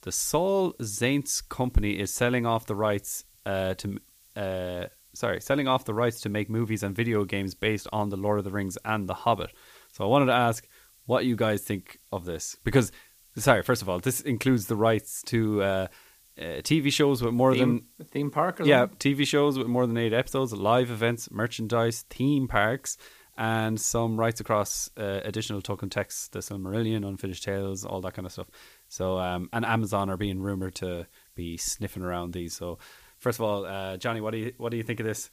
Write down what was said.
the Saul zaint's company is selling off the rights uh to uh sorry selling off the rights to make movies and video games based on the lord of the rings and the hobbit so i wanted to ask what you guys think of this because sorry first of all this includes the rights to uh, uh, tv shows with more theme, than theme park or yeah tv shows with more than eight episodes live events merchandise theme parks and some rights across uh, additional token texts, the Silmarillion, Unfinished Tales, all that kind of stuff. So, um, and Amazon are being rumored to be sniffing around these. So, first of all, uh, Johnny, what do, you, what do you think of this?